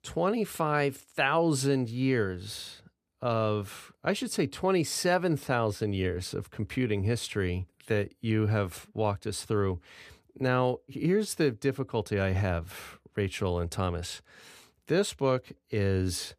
25,000 years of, I should say, 27,000 years of computing history that you have walked us through. Now, here's the difficulty I have, Rachel and Thomas. This book is